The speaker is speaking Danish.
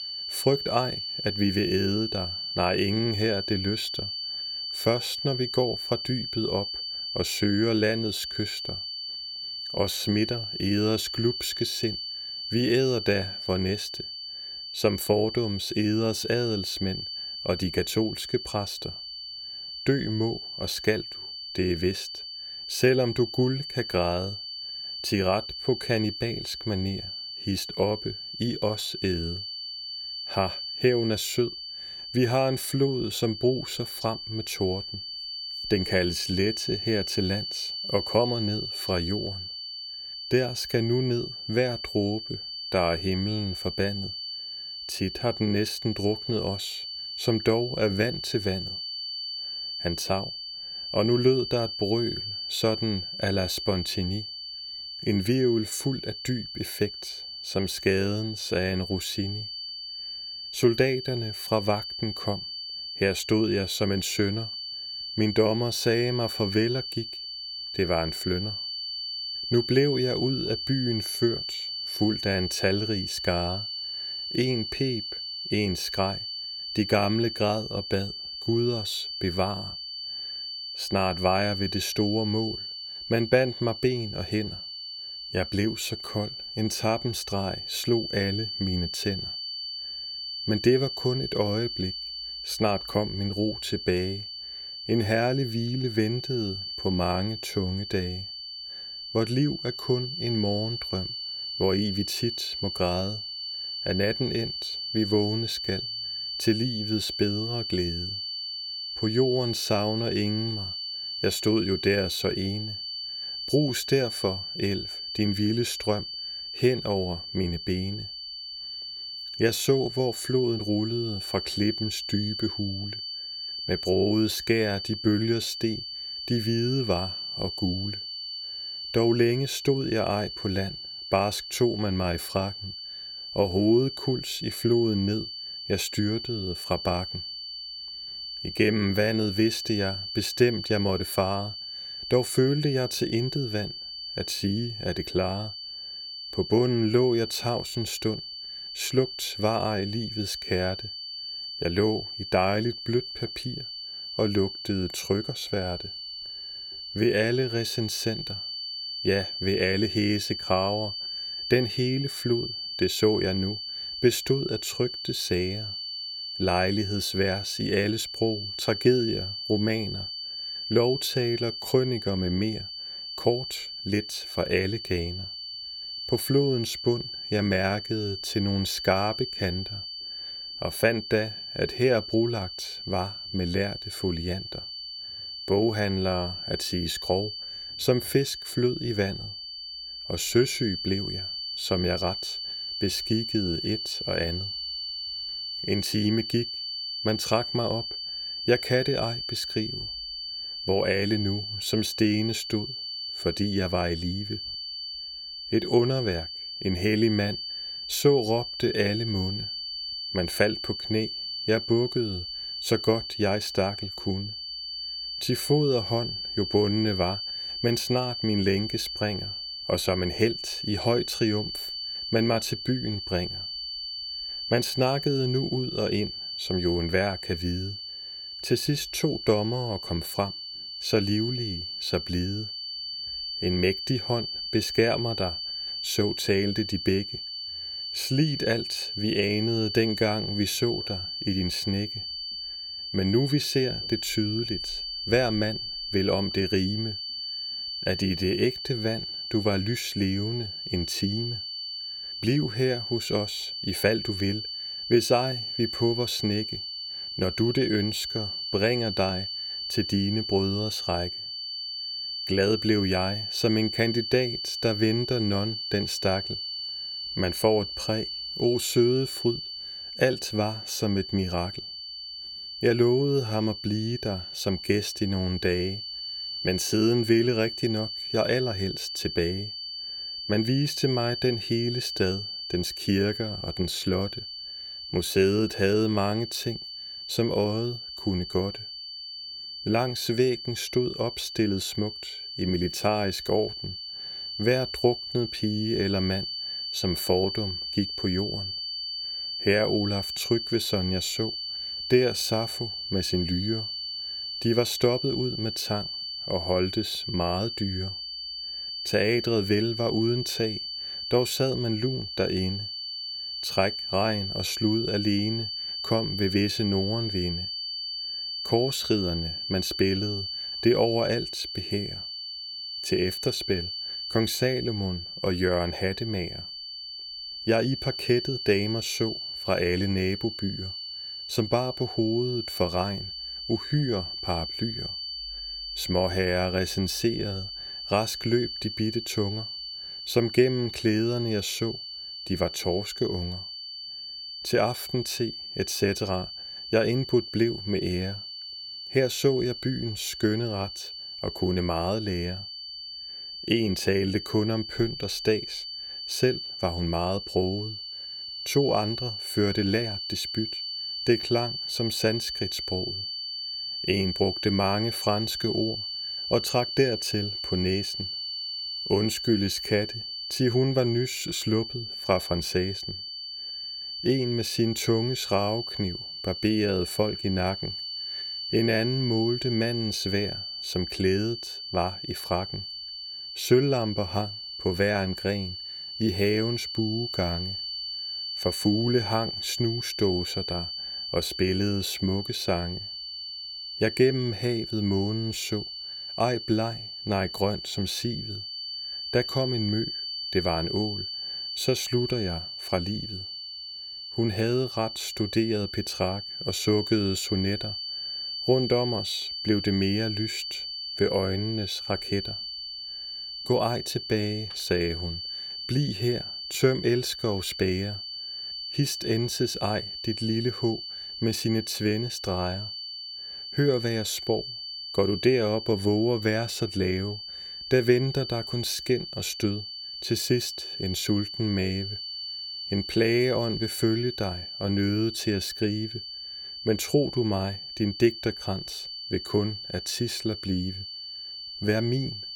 Frygt ej, at vi vil æde dig, nej ingen her det lyster først når vi går fra dybet op og søger landets kyster. Og smitter eders klubske sind, vi æder da vor næste, som fordoms eders adelsmænd og de katolske præster. Dø må og skal du, det er vist, selvom du guld kan græde, til ret på kanibalsk maner, hist oppe i os æde. Ha, hævn er sød, vi har en flod, som bruser frem med torden. Den kaldes lette her til lands og kommer ned fra jorden. Der skal nu ned hver dråbe, der er himmelen forbandet. Tit har den næsten druknet os, som dog er vand til vandet. Han tag, og nu lød der et brøl, sådan a la spontini. En virvel fuld af dyb effekt, som skaden sagde en rossini. Soldaterne fra vagten kom. Her stod jeg som en sønder. Min dommer sagde mig farvel og gik. Det var en flønder. Nu blev jeg ud af byen ført, fuldt af en talrig skare. En pep, en skreg. De gamle græd og bad, Gud os bevare. Snart var jeg ved det store mål. Man bandt mig ben og hænder. Jeg blev så kold, en tappenstreg slog alle mine tænder. Men det var kun et øjeblik. Snart kom min ro tilbage. En herlig hvile ventede på mange tunge dage. Vort liv er kun en morgendrøm, hvor i vi tit må græde. Af natten endt, vi vågne skal, til livets bedre glæde. På jorden savner ingen mig, jeg stod jo der så ene. Brus derfor, elf, din vilde strøm, hen over mine bene. Jeg så, hvor floden rullede fra klippens dybe hule. Med brode skær de bølger steg, de hvide var og gule. Dog længe stod jeg ej på land, barsk tog man mig i frakken, og hovedkuls i floden ned, jeg styrtede fra bakken. Igennem vandet vidste jeg, bestemt jeg måtte fare, dog følte jeg til intet vand, at sige er det klare. På bunden lå jeg tavsen stund slugt var i livets kærte. Jeg lå i dejligt blødt papir og lugtede trykkersværte. Ved alle recensenter, ja, ved alle hæse kraver, den hele flod, det så jeg nu, bestod af trygte sager. Lejlighedsvers i alle sprog, tragedier, romaner, lovtaler, krønninger med mere, kort, lidt for alle kaner. På flodens bund, jeg mærkede til nogle skarpe kanter, og fandt da, at her brulagt var med lærte folianter, boghandlere at sige skrog, som fisk flød i vandet, og søsyg blev jeg, som jeg ret beskikket et og andet. En time gik, man trak mig op, jeg kan det ej beskrive, hvor alle nu som stene stod, fordi jeg var i live et underværk, en hellig mand, så råbte alle munde. Man faldt på knæ, jeg bukkede, så godt jeg stakkel kunne. Til fod og hånd jo bundene var, men snart min lænke springer, og som en held i høj triumf, man mig til byen bringer. Man snakkede nu ud og ind, som jo en kan vide, til sidst to dommer og kom frem, så livlige, så blide. En mægtig hånd beskærmer dig, så talte de begge. Slid alt vi anede dengang vi så dig i din snække. Men nu vi ser det tydeligt, hver mand vil om det rime, at i det ægte vand du var lyslevende, levende en time. Bliv her hos os, ifald du vil, ved sig vi på vores snække, når du det ønsker, bringer dig til dine brødres række. Glad blev jeg som en kandidat, der venter non den stakkel. Man får et præg, o oh, søde fryd, alt var som et mirakel. Jeg lovede ham at blive der som gæst i nogle dage, men siden ville rigtig nok jeg allerhelst tilbage. Man viste mig den hele stad, dens kirker og den slotte. Museet havde mange ting, som øjet kunne godt. Langs væggen stod opstillet smukt i militærisk orden, hver druknet pige eller mand, som fordom gik på jorden. Her Olaf Trygveson, jeg så, der Safo med sin lyre. De var stoppet ud med tang og holdtes meget dyre. Teatret vel var uden tag, dog sad man lun derinde. Træk, regn og slud alene kom ved visse vinde. Korsriderne, man spillede, det overalt behær. Til efterspil, kong Salomon og Jørgen Hattemager. Jeg i parkettet damer så fra alle nabobyer, som bar på hovedet for regn, uhyre paraplyer. Små herrer recenserede, rask løb de bitte tunger, som gennem klæderne jeg så, de var torske unger. Til aften te, etc., jeg indbudt blev med ære, her så jeg byens skønne ret og kunne meget lære. En talte kun om pynt og stas, selv var hun meget broet. To andre førte lært disput, det klang som sanskritsproget. En brugte mange franske ord og trak dertil på næsen. Undskyldes katte, til hun var nys sluppet fra fransæsen. En med sin tunge ravekniv barberede folk i nakken, en anden målte mandens vær, som klædet var i frakken. Søllamper hang på hver en gren i havens buegange. For fugle hang snuståser der og spillede smukke sange. Jeg gennem havet månen så, ej bleg, nej grønt som sivet. Der kom en mø, det var en ål, så slutter jeg fra livet. Hun havde ret studeret Petrak og sukkede sonetter, Rundt om os blev det mere lyst ved øjnenes raketter. Gå ej tilbage, sagde hun. Bliv her, tøm elsker og spæger. Hist enses ej dit lille hå med sine tvænde streger. Hør, hvad jeg spår. Går du derop og våger være så lave, da venter der kun skænd og stød, til sidst en sulten mave. En plageånd vil følge dig og nøde til at skrive. Men tro du mig, din digterkrans vil kun at tisler blive. Vær min,